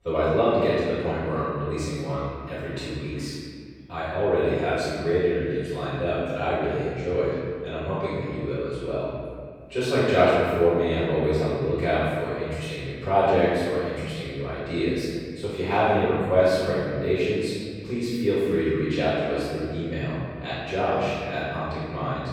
though I'd love to get to the point where I'm releasing one every two weeks. I already have some great interviews lined up that I really enjoyed, and I'm hoping that you will as well. Just like Josh before me, I'm always on the lookout for interesting new projects or interesting new ideas. So if you have any requests or recommendations, please feel free to reach out to us through email at josh at